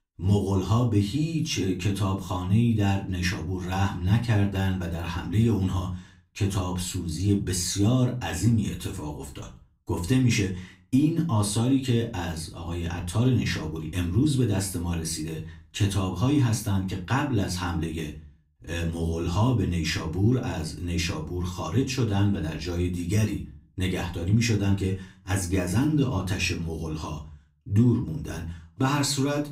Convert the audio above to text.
مغلها به هیچ کتابخانه در نشابور رحم نکردند و در حمله اونها کتاب سوزی بسیار عظیمی اتفاق افتاد. گفته میشه این آثاری که از آقای عطار نیشابوری امروز به دست ما رسیده کتاب هایی هستند که قبل از حمله مغلها به نیشابور از نیشابور خارج شدند و در جای دیگری نگهداری می شدند که از گزند آتش مغلها دور موندن به هر صورت